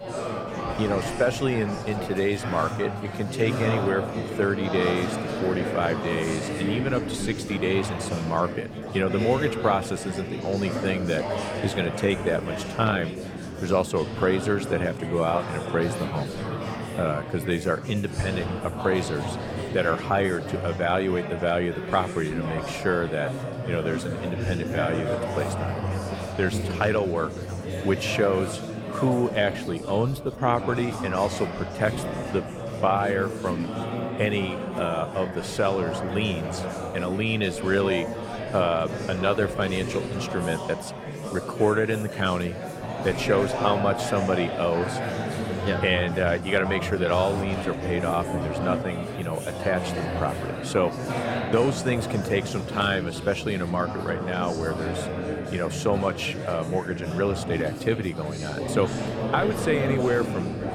you know, especially in in today's market, it can take anywhere from 30 days to 45 days, and even up to 60 days in some market. You know, the mortgage process isn't the only thing that is going to take that much time. There's also appraisers that have to go out and appraise the home, because uh, these are independent appraisers that are hired to evaluate the value of the property to make sure that you know there's an independent value that's placed on it. There's mm-hmm. title work, which shows. Who actually owns the property and also protects the buyer from any uh, of the seller's liens? And a lien is really uh, another financial instrument that's recorded in the county that shows how much somebody owes. Yeah, and uh, you got to make sure that all liens are paid off and there's nothing you know attached to the property. So those things can take some time, especially in a market right now where there's. You know, so much uh, mortgage and real estate activity going on. So, I would say anywhere from